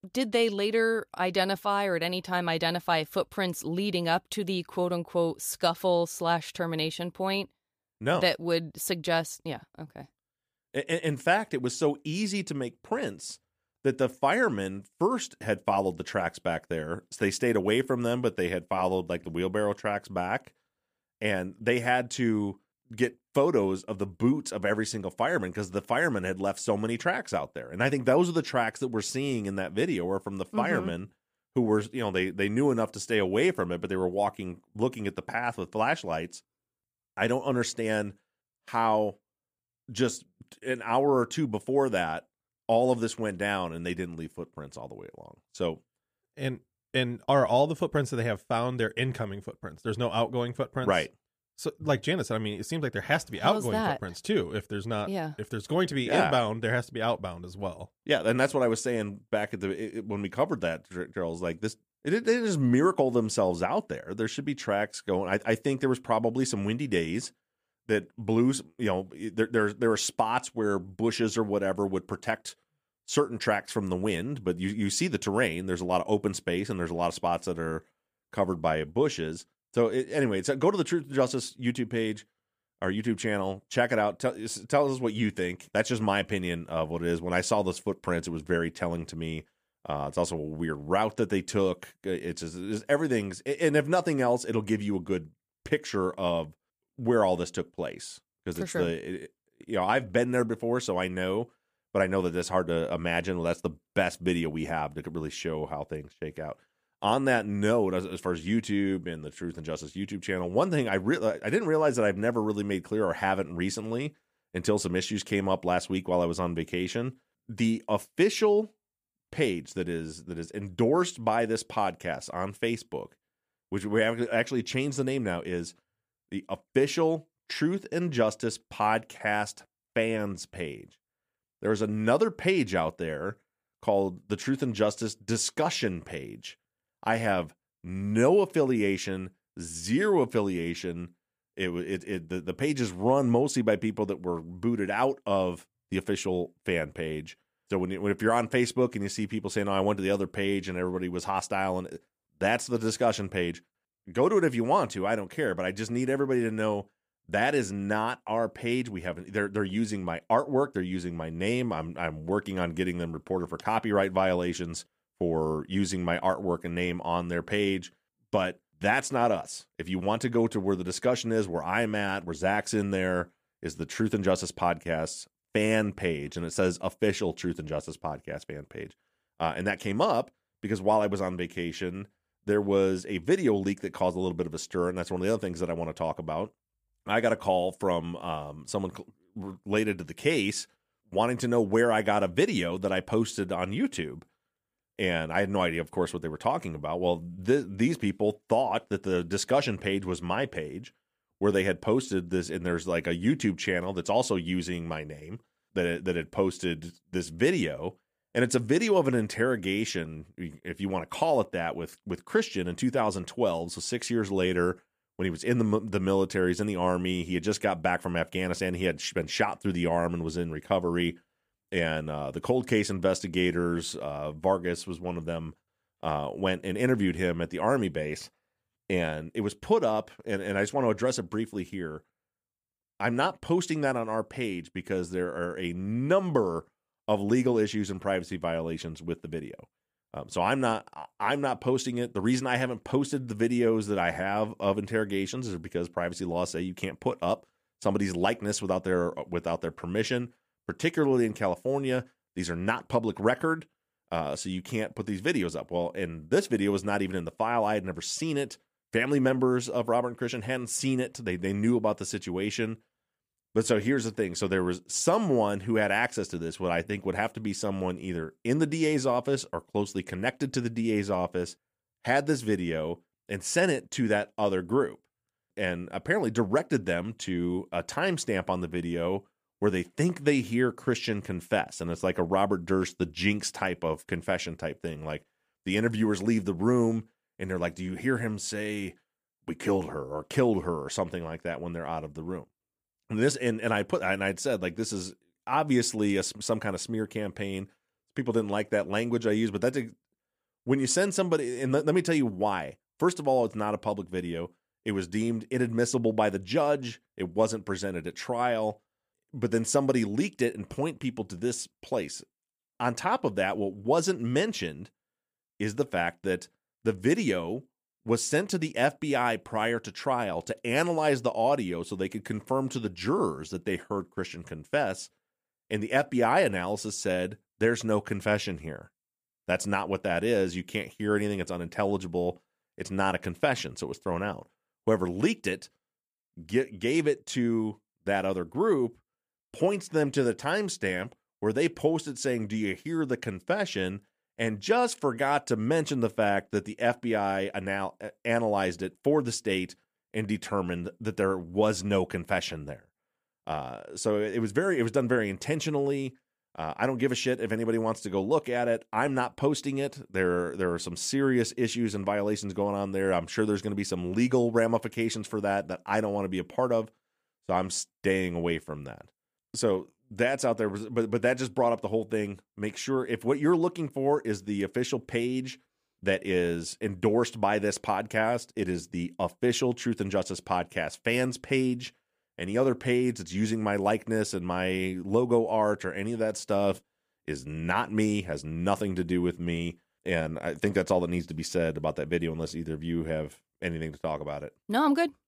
Did they later identify or at any time identify footprints leading up to the quote unquote scuffle slash termination point? No. That would suggest, yeah. Okay. In, in fact, it was so easy to make prints that the firemen first had followed the tracks back there. So they stayed away from them, but they had followed like the wheelbarrow tracks back and they had to get photos of the boots of every single fireman because the fireman had left so many tracks out there. And I think those are the tracks that we're seeing in that video or from the firemen mm-hmm. who were you know they they knew enough to stay away from it but they were walking looking at the path with flashlights. I don't understand how just an hour or two before that all of this went down and they didn't leave footprints all the way along. So and and are all the footprints that they have found their incoming footprints. There's no outgoing footprints. Right. So, like Janice said, I mean, it seems like there has to be How outgoing footprints too. If there's not, yeah. if there's going to be inbound, yeah. there has to be outbound as well. Yeah, and that's what I was saying back at the it, when we covered that. girls, like this, they just it, it miracle themselves out there. There should be tracks going. I, I think there was probably some windy days that blues, You know, there, there there are spots where bushes or whatever would protect certain tracks from the wind. But you you see the terrain. There's a lot of open space, and there's a lot of spots that are covered by bushes. So, anyway, so go to the Truth and Justice YouTube page, our YouTube channel, check it out. Tell, tell us what you think. That's just my opinion of what it is. When I saw those footprints, it was very telling to me. Uh, it's also a weird route that they took. It's, just, it's just, everything's, and if nothing else, it'll give you a good picture of where all this took place. Because it's For sure. the, it, you know, I've been there before, so I know, but I know that it's hard to imagine. Well, that's the best video we have to really show how things shake out on that note as far as youtube and the truth and justice youtube channel one thing i really i didn't realize that i've never really made clear or haven't recently until some issues came up last week while i was on vacation the official page that is that is endorsed by this podcast on facebook which we have actually changed the name now is the official truth and justice podcast fans page there's another page out there called the truth and justice discussion page I have no affiliation, zero affiliation. It, it, it, the, the page is run mostly by people that were booted out of the official fan page. So, when you, when, if you're on Facebook and you see people saying, Oh, I went to the other page and everybody was hostile, and that's the discussion page, go to it if you want to. I don't care, but I just need everybody to know that is not our page. We haven't. They're, they're using my artwork, they're using my name. I'm, I'm working on getting them reported for copyright violations. For using my artwork and name on their page. But that's not us. If you want to go to where the discussion is, where I'm at, where Zach's in there, is the Truth and Justice Podcast fan page. And it says official Truth and Justice Podcast fan page. Uh, and that came up because while I was on vacation, there was a video leak that caused a little bit of a stir. And that's one of the other things that I want to talk about. I got a call from um, someone cl- related to the case wanting to know where I got a video that I posted on YouTube. And I had no idea, of course, what they were talking about. Well, th- these people thought that the discussion page was my page where they had posted this. And there's like a YouTube channel that's also using my name that had that posted this video. And it's a video of an interrogation, if you want to call it that, with, with Christian in 2012. So six years later, when he was in the, the military, he's in the army. He had just got back from Afghanistan. He had been shot through the arm and was in recovery. And uh, the Cold Case investigators, uh, Vargas was one of them, uh, went and interviewed him at the army base, and it was put up. And, and I just want to address it briefly here. I'm not posting that on our page because there are a number of legal issues and privacy violations with the video. Um, so I'm not, I'm not posting it. The reason I haven't posted the videos that I have of interrogations is because privacy laws say you can't put up somebody's likeness without their without their permission particularly in california these are not public record uh, so you can't put these videos up well and this video was not even in the file i had never seen it family members of robert and christian hadn't seen it they, they knew about the situation but so here's the thing so there was someone who had access to this what i think would have to be someone either in the da's office or closely connected to the da's office had this video and sent it to that other group and apparently directed them to a timestamp on the video where they think they hear Christian confess and it's like a Robert Durst the jinx type of confession type thing like the interviewers leave the room and they're like do you hear him say we killed her or killed her or something like that when they're out of the room and this and, and I put and I would said like this is obviously a, some kind of smear campaign people didn't like that language I used but that's when you send somebody and let, let me tell you why first of all it's not a public video it was deemed inadmissible by the judge it wasn't presented at trial but then somebody leaked it and point people to this place. on top of that, what wasn't mentioned is the fact that the video was sent to the fbi prior to trial to analyze the audio so they could confirm to the jurors that they heard christian confess. and the fbi analysis said, there's no confession here. that's not what that is. you can't hear anything. it's unintelligible. it's not a confession. so it was thrown out. whoever leaked it gave it to that other group points them to the timestamp where they posted saying, do you hear the confession and just forgot to mention the fact that the FBI anal- analyzed it for the state and determined that there was no confession there. Uh, so it was very, it was done very intentionally. Uh, I don't give a shit if anybody wants to go look at it. I'm not posting it there. There are some serious issues and violations going on there. I'm sure there's going to be some legal ramifications for that, that I don't want to be a part of. So I'm staying away from that. So that's out there but but that just brought up the whole thing. make sure if what you're looking for is the official page that is endorsed by this podcast. It is the official truth and Justice podcast fans page. Any other page that's using my likeness and my logo art or any of that stuff is not me has nothing to do with me and I think that's all that needs to be said about that video unless either of you have anything to talk about it. No, I'm good.